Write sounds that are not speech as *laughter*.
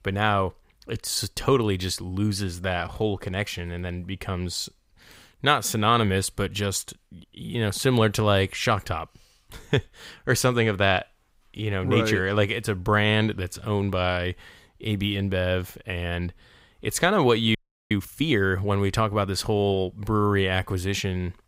But now it's totally just loses that whole connection and then becomes not synonymous, but just you know, similar to like Shock Top *laughs* or something of that, you know, nature. Right. Like it's a brand that's owned by A B InBev and it's kind of what you fear when we talk about this whole brewery acquisition